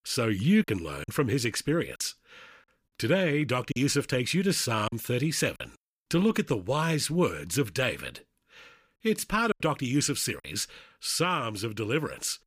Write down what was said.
so you can learn from his experience. Today, Dr. Yusuf takes you to Psalm 37 to look at the wise words of David. It's part of Dr. Yusuf's series, Psalms of Deliverance.